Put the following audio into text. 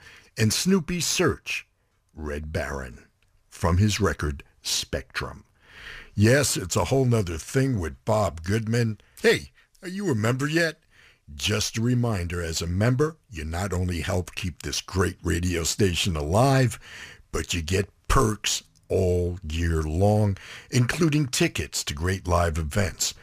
And Snoopy search Red Baron from his record Spectrum. Yes, it's a whole nother thing with Bob Goodman. Hey, are you a member yet? Just a reminder, as a member, you not only help keep this great radio station alive, but you get perks all year long, including tickets to great live events.